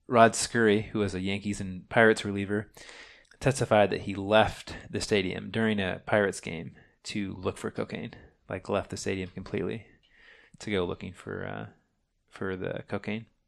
Rod Scurry, who was a Yankees and Pirates reliever, testified that he left the stadium during a Pirates game to look for cocaine. Like left the stadium completely to go looking for uh for the cocaine.